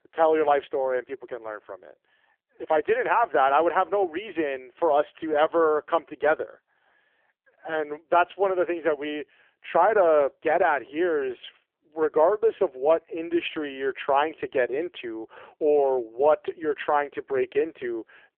tell your life story and people can learn from it. If I didn't have that, I would have no reason for us to ever come together. And that's one of the things that we try to get at here is regardless of what industry you're trying to get into or what you're trying to break into,